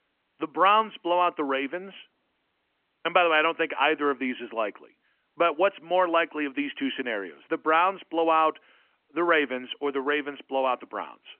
The Browns blow out the Ravens? And by the way, I don't think either of these is likely. But what's more likely of these two scenarios? The Browns blow out the Ravens, or the Ravens blow out the Browns?